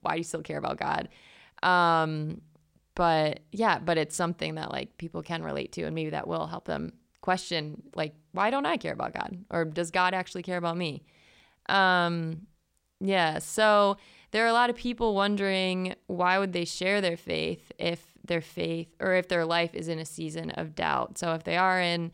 why do you still care about God? Um, but yeah, but it's something that like people can relate to, and maybe that will help them question like why don't i care about god or does god actually care about me um, yeah so there are a lot of people wondering why would they share their faith if their faith or if their life is in a season of doubt so if they are in